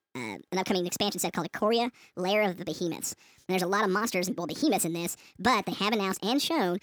an upcoming expansion set called koria Lair of the Behemoths. And there's a lot of monsters and well behemoths in this, but they have announced and shown